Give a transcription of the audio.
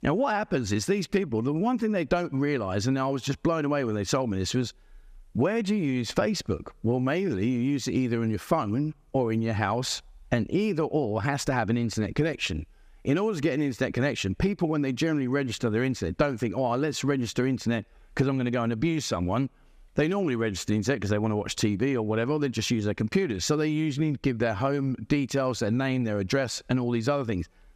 Now, what happens is these people, the one thing they don't realize, and I was just blown away when they told me this, was where do you use Facebook? Well, mainly you use it either on your phone or in your house, and either or has to have an internet connection in order to get an internet connection people when they generally register their internet don't think oh let's register internet because i'm going to go and abuse someone they normally register internet because they want to watch t v or whatever they just use their computers so they usually give their home details their name their address and all these other things